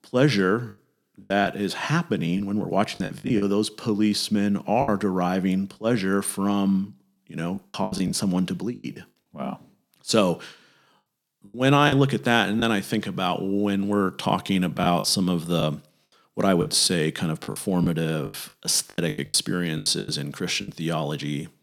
pleasure that is happening when we're watching that video. Those policemen are deriving pleasure from, you know, causing someone to bleed. Wow. So when I look at that and then I think about when we're talking about some of the what i would say kind of performative aesthetic experiences in christian theology